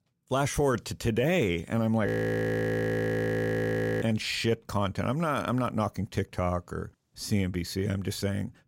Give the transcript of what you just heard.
flash forward to today and i'm like and shit content i'm not i'm not knocking tiktok or cnbc i'm just saying